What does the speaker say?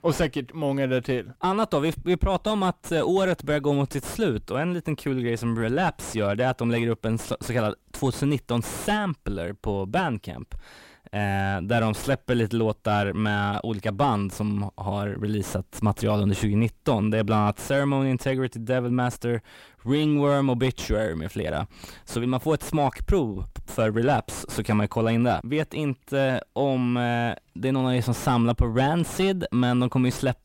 Och säkert många där till. Annat då? Vi, vi pratar om att uh, året börjar gå mot sitt slut och en liten kul grej som Relapse gör, det är att de lägger upp en sl- så kallad 2019 sampler på Bandcamp där de släpper lite låtar med olika band som har releasat material under 2019, det är bland annat Ceremony, Integrity, Devil Master, Ringworm och med flera. Så vill man få ett smakprov på för Relapse så kan man ju kolla in det. Vet inte om eh, det är någon av er som samlar på Rancid, men de kommer ju